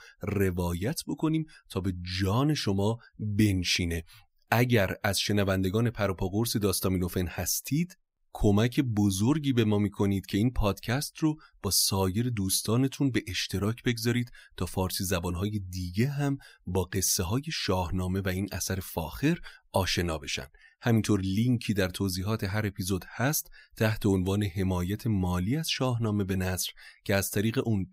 روایت بکنیم تا به جان شما بنشینه اگر از شنوندگان پراپاگورسی داستامینوفن هستید کمک بزرگی به ما میکنید که این پادکست رو با سایر دوستانتون به اشتراک بگذارید تا فارسی زبانهای دیگه هم با قصه های شاهنامه و این اثر فاخر آشنا بشن همینطور لینکی در توضیحات هر اپیزود هست تحت عنوان حمایت مالی از شاهنامه به نصر که از طریق اون